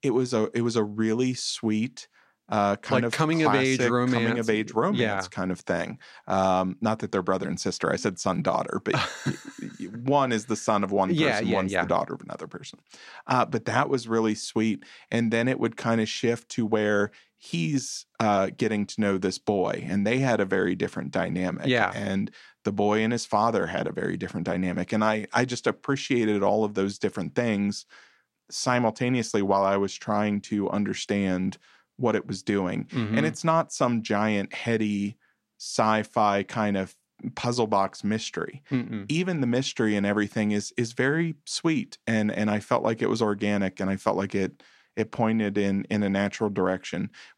it was a it was a really sweet uh, kind like of coming, of age, coming of age romance. Coming of age romance kind of thing. Um, not that they're brother and sister. I said son daughter, but one is the son of one person, yeah, yeah, one's yeah. the daughter of another person. Uh, but that was really sweet. And then it would kind of shift to where he's uh, getting to know this boy and they had a very different dynamic. Yeah. And the boy and his father had a very different dynamic. And I I just appreciated all of those different things simultaneously while I was trying to understand what it was doing. Mm-hmm. And it's not some giant heady sci-fi kind of puzzle box mystery. Mm-hmm. Even the mystery and everything is is very sweet and and I felt like it was organic and I felt like it it pointed in in a natural direction,